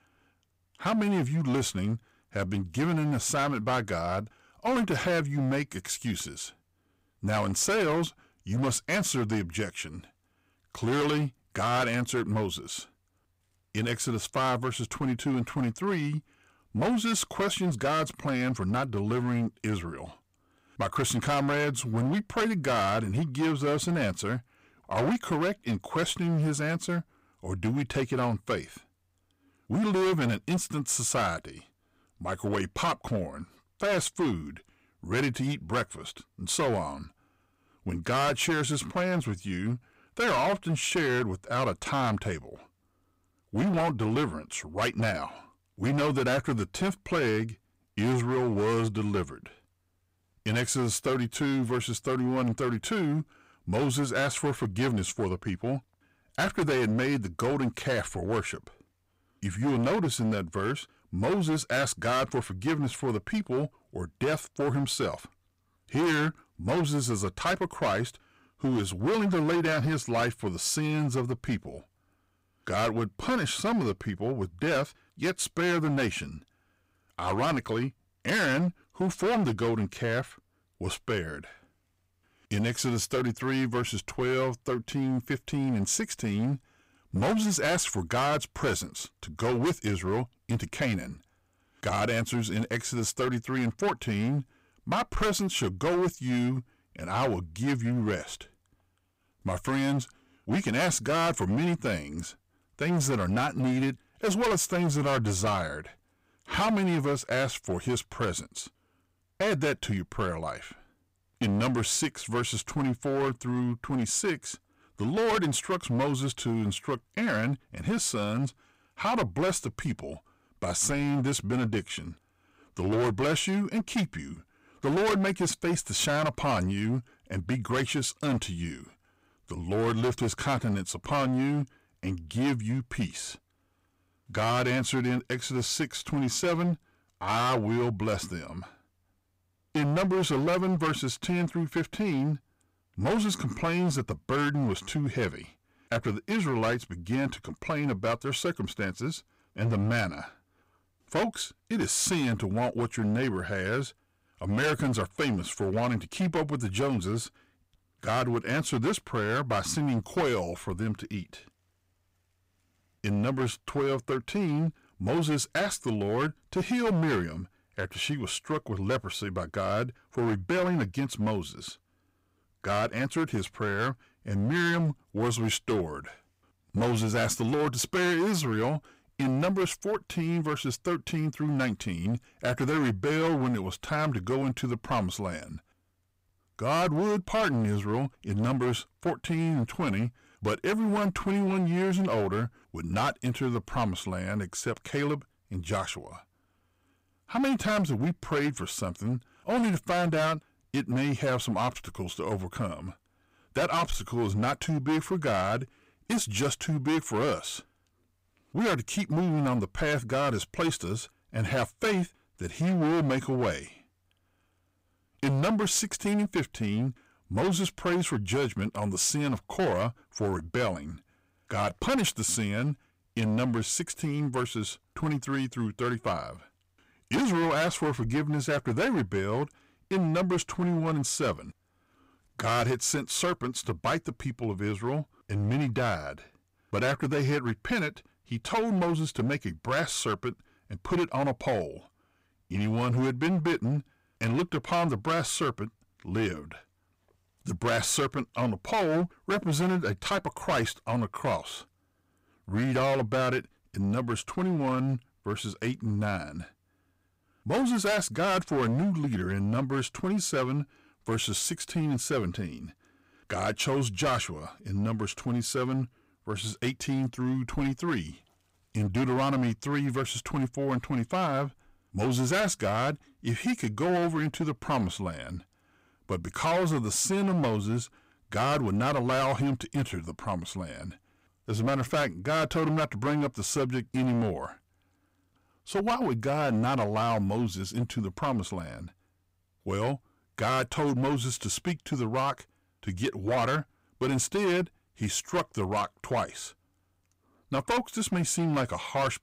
How many of you listening have been given an assignment by God only to have you make excuses? Now in sales, you must answer the objection. Clearly, God answered Moses. In Exodus 5 verses 22 and 23, Moses questions God's plan for not delivering Israel. My Christian comrades, when we pray to God and He gives us an answer, are we correct in questioning His answer or do we take it on faith? We live in an instant society microwave popcorn, fast food, ready to eat breakfast, and so on. When God shares His plans with you, they are often shared without a timetable. We want deliverance right now. We know that after the tenth plague, Israel was delivered. In Exodus 32, verses 31 and 32, Moses asked for forgiveness for the people after they had made the golden calf for worship. If you'll notice in that verse, Moses asked God for forgiveness for the people or death for himself. Here, Moses is a type of Christ who is willing to lay down his life for the sins of the people. God would punish some of the people with death, yet spare the nation. Ironically, Aaron, who formed the golden calf was spared. In Exodus 33 verses 12, 13, 15 and 16, Moses asked for God's presence to go with Israel into Canaan. God answers in Exodus 33 and 14, "My presence shall go with you and I will give you rest." My friends, we can ask God for many things, things that are not needed as well as things that are desired. How many of us ask for his presence? add that to your prayer life in number six verses twenty four through twenty six the lord instructs moses to instruct aaron and his sons how to bless the people by saying this benediction the lord bless you and keep you the lord make his face to shine upon you and be gracious unto you the lord lift his countenance upon you and give you peace god answered in exodus six twenty seven i will bless them in numbers eleven verses ten through fifteen moses complains that the burden was too heavy after the israelites began to complain about their circumstances and the manna. folks it is sin to want what your neighbor has americans are famous for wanting to keep up with the joneses god would answer this prayer by sending quail for them to eat in numbers twelve thirteen moses asked the lord to heal miriam. After she was struck with leprosy by God for rebelling against Moses, God answered his prayer and Miriam was restored. Moses asked the Lord to spare Israel in Numbers 14, verses 13 through 19, after they rebelled when it was time to go into the Promised Land. God would pardon Israel in Numbers 14 and 20, but everyone 21 years and older would not enter the Promised Land except Caleb and Joshua. How many times have we prayed for something only to find out it may have some obstacles to overcome? That obstacle is not too big for God, it's just too big for us. We are to keep moving on the path God has placed us and have faith that He will make a way. In Numbers 16 and 15, Moses prays for judgment on the sin of Korah for rebelling. God punished the sin in Numbers 16, verses 23 through 35. Israel asked for forgiveness after they rebelled in Numbers 21 and 7. God had sent serpents to bite the people of Israel, and many died. But after they had repented, he told Moses to make a brass serpent and put it on a pole. Anyone who had been bitten and looked upon the brass serpent lived. The brass serpent on the pole represented a type of Christ on the cross. Read all about it in Numbers 21 verses 8 and 9. Moses asked God for a new leader in Numbers 27, verses 16 and 17. God chose Joshua in Numbers 27, verses 18 through 23. In Deuteronomy 3, verses 24 and 25, Moses asked God if he could go over into the Promised Land. But because of the sin of Moses, God would not allow him to enter the Promised Land. As a matter of fact, God told him not to bring up the subject anymore. So, why would God not allow Moses into the Promised Land? Well, God told Moses to speak to the rock to get water, but instead he struck the rock twice. Now, folks, this may seem like a harsh